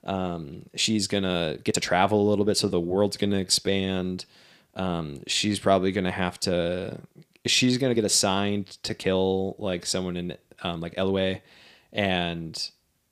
Um, she's gonna get to travel a little bit so the world's gonna expand. Um, she's probably gonna have to, she's gonna get assigned to kill like someone in um, like Elway. And,